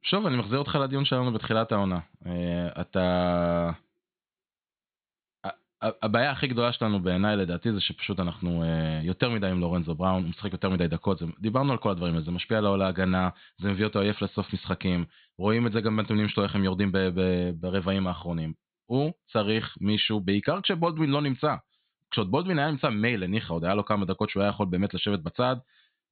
שוב אני מחזיר אותך לדיון שלנו בתחילת העונה, uh, אתה. הבעיה הכי גדולה שלנו בעיניי לדעתי זה שפשוט אנחנו uh, יותר מדי עם לורנזו בראון הוא משחק יותר מדי דקות זה, דיברנו על כל הדברים הזה זה משפיע על העולה הגנה זה מביא אותו עייף לסוף משחקים רואים את זה גם בנתונים שלו איך הם יורדים ברבעים ב- ב- ב- האחרונים הוא צריך מישהו בעיקר כשבולדווין לא נמצא כשעוד בולדווין היה נמצא מילא ניחא עוד היה לו כמה דקות שהוא היה יכול באמת לשבת בצד